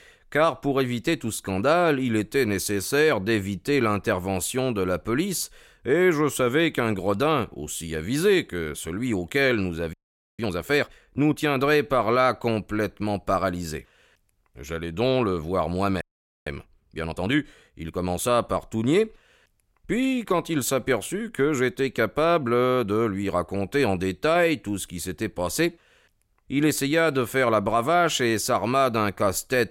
car pour éviter tout scandale il était nécessaire d'éviter l'intervention de la police, et je savais qu'un gredin, aussi avisé que celui auquel nous avions affaire, nous tiendrait par là complètement paralysés. J'allais donc le voir moi même. Bien entendu, il commença par tout nier puis quand il s'aperçut que j'étais capable de lui raconter en détail tout ce qui s'était passé, il essaya de faire la bravache et s'arma d'un casse